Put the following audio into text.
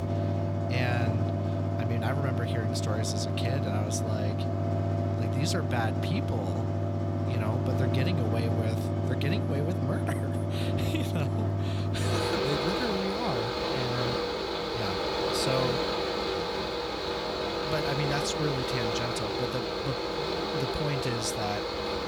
And I mean, I remember hearing stories as a kid and I was like, like, these are bad people you know, but they're getting away with they're getting away with murder. you know? they literally are. And yeah. So but I mean that's really tangential. But the but the point is that